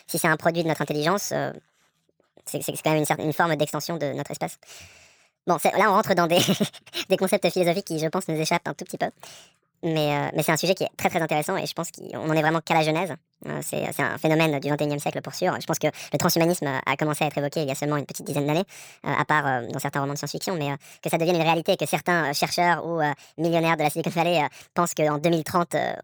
si c'est un produit de notre intelligence, euh, c'est, c'est, c'est quand même une, certain, une forme d'extension de notre espèce. Bon, c'est, là on rentre dans des, des concepts philosophiques qui, je pense, nous échappent un tout petit peu. Mais, euh, mais c'est un sujet qui est très très intéressant et je pense qu'on n'en est vraiment qu'à la Genèse. Euh, c'est, c'est un phénomène du 21e siècle pour sûr. Je pense que le transhumanisme a commencé à être évoqué il y a seulement une petite dizaine d'années. Euh, à part euh, dans certains romans de science-fiction, mais euh, que ça devienne une réalité, que certains euh, chercheurs ou euh, millionnaires de la Silicon Valley euh, pensent qu'en 2030,